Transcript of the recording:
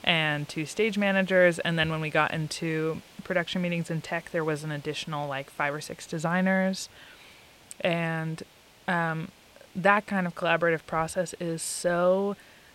and two stage managers. And then when we got into production meetings in tech, there was an additional like five or six designers. And um, that kind of collaborative process is so